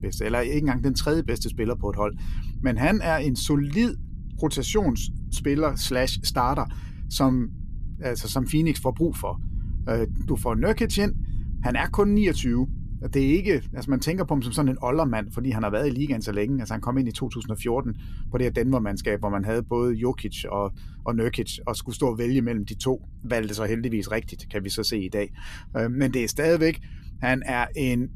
eller ikke engang den tredje bedste spiller på et hold. Men han er en solid rotations spiller starter, som, altså, som Phoenix får brug for. Du får Nurkic han er kun 29, og det er ikke, altså man tænker på ham som sådan en oldermand, fordi han har været i ligaen så længe, altså han kom ind i 2014 på det her Denver-mandskab, hvor man havde både Jokic og, og Nerkic, og skulle stå og vælge mellem de to, valgte så heldigvis rigtigt, kan vi så se i dag. Men det er stadigvæk, han er en